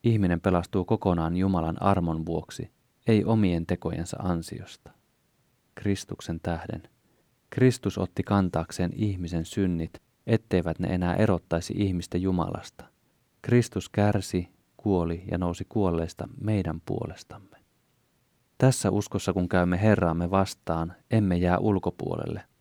Ihminen pelastuu kokonaan Jumalan armon vuoksi, ei omien tekojensa ansiosta. Kristuksen tähden. Kristus otti kantaakseen ihmisen synnit, etteivät ne enää erottaisi ihmistä Jumalasta. Kristus kärsi kuoli ja nousi kuolleista meidän puolestamme. Tässä uskossa, kun käymme Herraamme vastaan, emme jää ulkopuolelle.